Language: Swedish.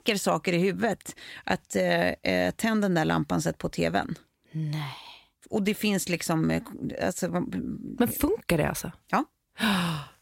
saker i huvudet, att eh, tända den där lampan, sett på tvn. Nej. Och det finns liksom... Alltså, Men funkar det alltså? Ja.